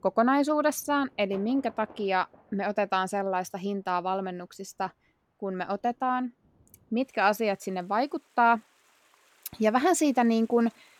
kokonaisuudessaan, eli minkä takia me otetaan sellaista hintaa valmennuksista, kun me otetaan, mitkä asiat sinne vaikuttaa, ja vähän siitä niin kuin